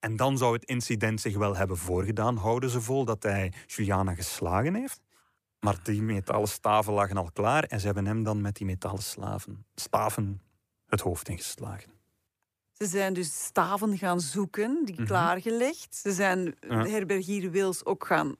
En dan zou het incident zich wel hebben voorgedaan. Houden ze vol dat hij Juliana geslagen heeft. Maar die metalen staven lagen al klaar. En ze hebben hem dan met die metalen slaven, staven het hoofd ingeslagen. Ze zijn dus staven gaan zoeken. Die mm-hmm. klaargelegd. Ze zijn ja. herbergier Wils ook gaan